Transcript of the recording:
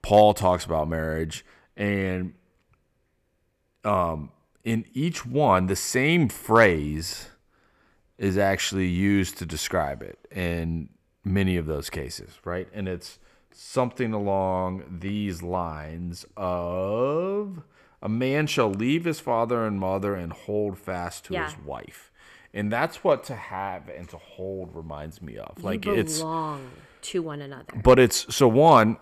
paul talks about marriage and um, in each one the same phrase is actually used to describe it in many of those cases right and it's Something along these lines of a man shall leave his father and mother and hold fast to yeah. his wife, and that's what to have and to hold reminds me of. You like belong it's to one another, but it's so one.